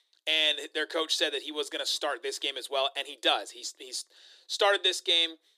and their coach said that he was going to start this game as well. And he does. He he's started this game.